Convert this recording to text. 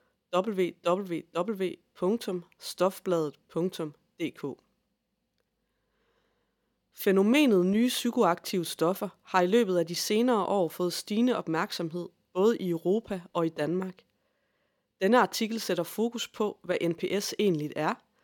www.stofbladet.dk. Fænomenet nye psykoaktive stoffer har i løbet af de senere år fået stigende opmærksomhed både i Europa og i Danmark. Denne artikel sætter fokus på, hvad NPS egentlig er,